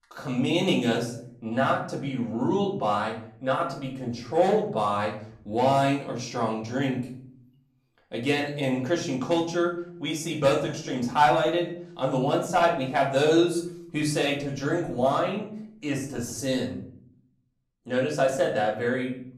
commanding us not to be ruled by not to be controlled by wine or strong drink again in christian culture we see both extremes highlighted on the one side we have those who say to drink wine is to sin notice i said that very